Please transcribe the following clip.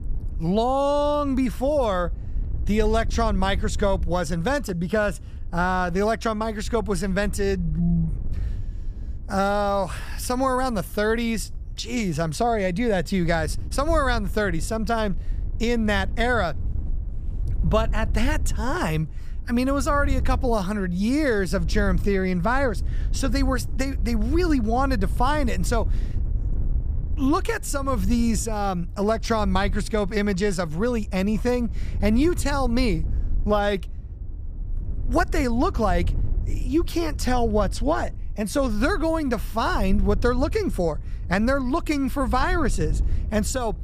long before the electron microscope was invented because uh, the electron microscope was invented uh, somewhere around the 30s. Geez, I'm sorry I do that to you guys. Somewhere around the 30s, sometime in that era. But at that time, i mean it was already a couple of hundred years of germ theory and virus so they, were, they, they really wanted to find it and so look at some of these um, electron microscope images of really anything and you tell me like what they look like you can't tell what's what and so they're going to find what they're looking for and they're looking for viruses and so